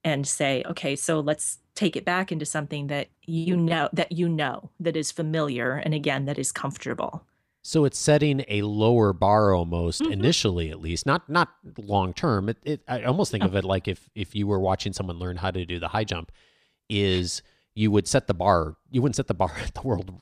and say okay so let's take it back into something that you know that you know that is familiar and again that is comfortable so it's setting a lower bar, almost mm-hmm. initially, at least not not long term. It, it, I almost think oh. of it like if if you were watching someone learn how to do the high jump, is you would set the bar. You wouldn't set the bar at the world